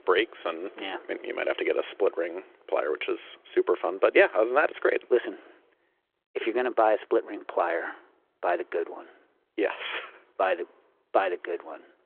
breaks and yeah. I mean, you might have to get a split ring plier, which is super fun. But yeah, other than that, it's great. Listen, if you're gonna buy a split ring plier, buy the good one. Yes. Buy the, buy the good one.